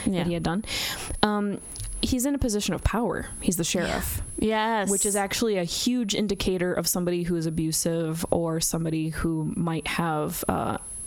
yeah. what he had done, um, he's in a position of power. He's the sheriff, yeah. yes, which is actually a huge indicator of somebody who is abusive or somebody who might have uh,